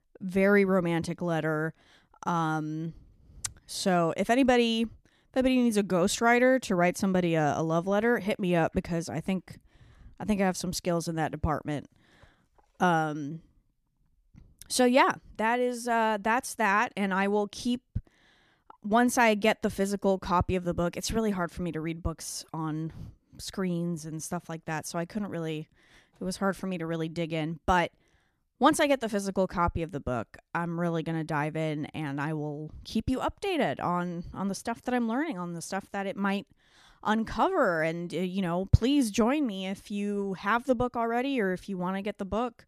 very romantic letter. Um, so if anybody. Somebody needs a ghostwriter to write somebody a, a love letter hit me up because I think I think I have some skills in that department um, so yeah that is uh, that's that and I will keep once I get the physical copy of the book it's really hard for me to read books on screens and stuff like that so I couldn't really it was hard for me to really dig in but once i get the physical copy of the book i'm really going to dive in and i will keep you updated on, on the stuff that i'm learning on the stuff that it might uncover and uh, you know please join me if you have the book already or if you want to get the book